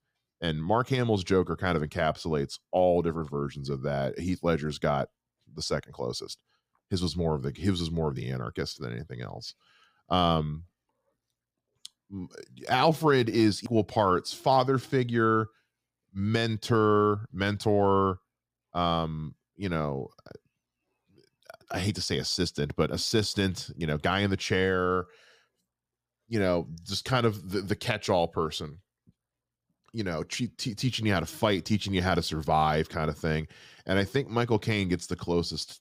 and mark hamill's joker kind of encapsulates all different versions of that heath ledger's got the second closest his was more of the his was more of the anarchist than anything else um Alfred is equal parts father figure, mentor, mentor. Um, you know, I hate to say assistant, but assistant, you know, guy in the chair, you know, just kind of the, the catch all person, you know, t- t- teaching you how to fight, teaching you how to survive, kind of thing. And I think Michael Kane gets the closest